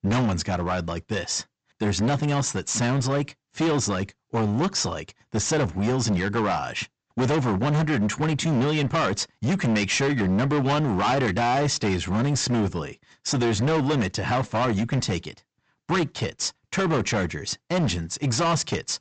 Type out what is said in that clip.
No one's got a ride like this. There's nothing else that sounds like, feels like, or looks like the set of wheels in your garage. With over 122 million parts, you can make sure your number one ride or die stays running smoothly, so there's no limit to how far you can take it. Brake kits, turbochargers, engines, exhaust kits,